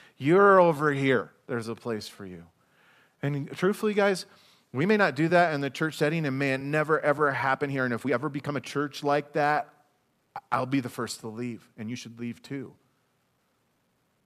you're over here. There's a place for you. And truthfully, guys, we may not do that in the church setting and may it never ever happen here. And if we ever become a church like that, I'll be the first to leave and you should leave too.